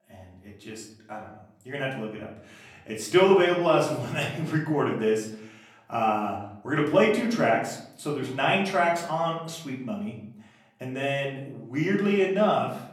and it just—I don't know. You're gonna have to look it up. It's still available as of when I recorded this. Uh, we're gonna play two tracks. So there's nine tracks on Sweet Mummy, and then weirdly enough,